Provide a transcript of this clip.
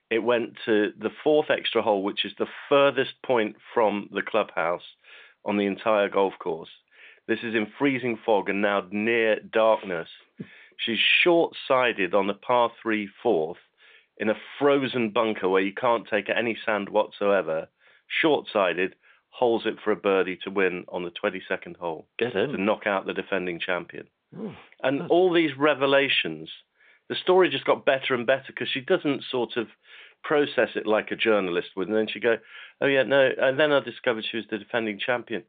it went to the fourth extra hole, which is the furthest point from the clubhouse on the entire golf course. this is in freezing fog and now near darkness. she's short-sighted on the par three fourth in a frozen bunker where you can't take any sand whatsoever. short sided, holds it for a birdie to win on the 22nd hole Get in. to knock out the defending champion. Oh, and all these revelations the story just got better and better cuz she doesn't sort of process it like a journalist would and then she go oh yeah no and then I discovered she was the defending champion